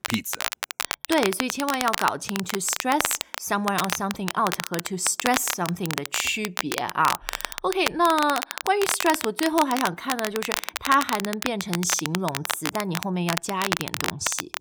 pizza. 对，所以千万要搞清 to stress someone or something out to stress something 的区别啊。OK，那关于 oh, stress，我最后还想看的就是它还能变成形容词，但你后面要加一点东西。